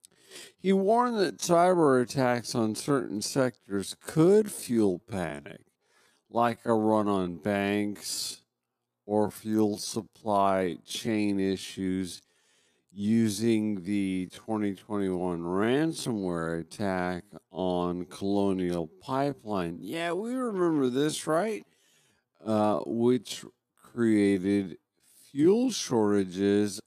He warned that cyber attacks on certain sectors could fuel panic, like a run on banks or fuel supply chain issues. Using the 2021 ransomware attack on Colonial Pipeline. Yeah, we remember this, right? Uh, which created fuel shortages